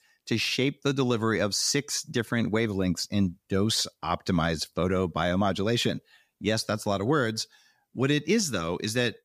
to shape the delivery of six different wavelengths in dose optimized photobiomodulation. Yes, that's a lot of words. What it is, though, is that